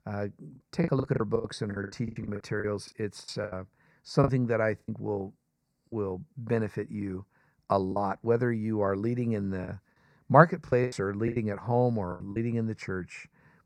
Uh, take a look at her books and her teaching materials. It's uh, something that I think will will benefit you a lot, whether you are leading in the Marketplace or leading at home or leading in the church,